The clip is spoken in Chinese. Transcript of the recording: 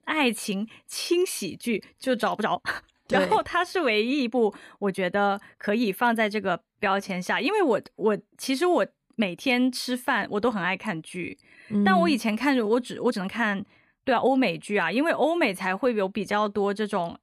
爱情轻喜剧就找不着，然后它是唯一一部我觉得可以放在这个标签下，因为我我其实我每天吃饭我都很爱看剧，嗯、但我以前看着我只我只能看对啊欧美剧啊，因为欧美才会有比较多这种